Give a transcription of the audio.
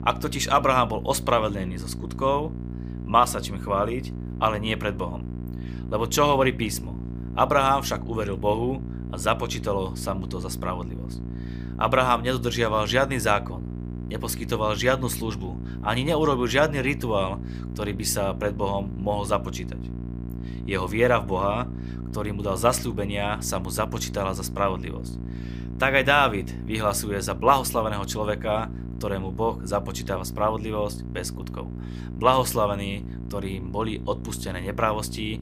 Ak totiž Abraham bol ospravedlnený zo skutkov, má sa čím chváliť, ale nie pred Bohom. Lebo čo hovorí písmo? Abraham však uveril Bohu a započítalo sa mu to za spravodlivosť. Abraham nedodržiaval žiadny zákon, neposkytoval žiadnu službu ani neurobil žiadny rituál, ktorý by sa pred Bohom mohol započítať. Jeho viera v Boha, ktorý mu dal zaslúbenia sa mu započítala za spravodlivosť. Tak aj Dávid vyhlasuje za blahoslaveného človeka, ktorému Boh započítava spravodlivosť bez skutkov. Blahoslavení, ktorým boli odpustené neprávosti